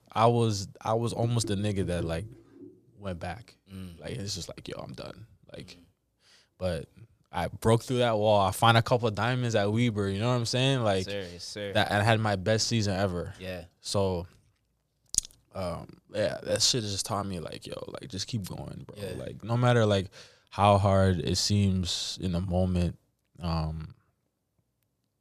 I was I was almost the nigga that like went back, mm-hmm. like it's just like yo I'm done, like. Mm-hmm. But I broke through that wall. I find a couple of diamonds at Weber. You know what I'm saying? Like, yes, sir, yes, sir. That, and I had my best season ever. Yeah. So um yeah that shit is just taught me like yo like just keep going bro yeah. like no matter like how hard it seems in the moment um